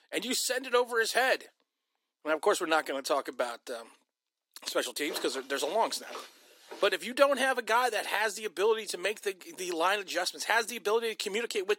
and you send it over his head. And well, of course, we're not going to talk about um, Special teams because there's a long snapper. But if you don't have a guy that has the ability to make the, the line adjustments, has the ability to communicate